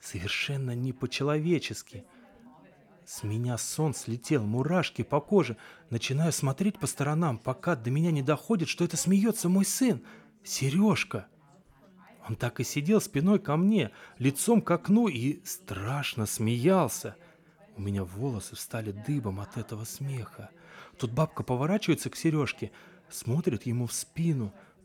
совершенно не по-человечески. С меня сон слетел, мурашки по коже. Начинаю смотреть по сторонам, пока до меня не доходит, что это смеется мой сын. Сережка. Он так и сидел спиной ко мне, лицом к окну и страшно смеялся. У меня волосы встали дыбом от этого смеха. Тут бабка поворачивается к Сережке, смотрит ему в спину,